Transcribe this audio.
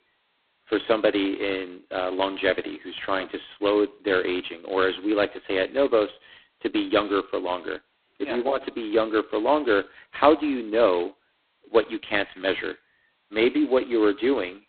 for somebody in uh, longevity who's trying to slow their aging, or as we like to say at Novos, to be younger for longer. If yeah. you want to be younger for longer, how do you know what you can't measure? Maybe what you are doing